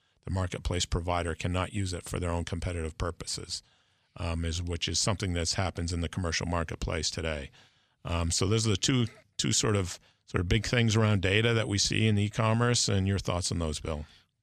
The marketplace provider cannot use it for their own competitive purposes, um, is which is something that happens in the commercial marketplace today. Um, so those are the two two sort of sort of big things around data that we see in the e-commerce. And your thoughts on those, Bill?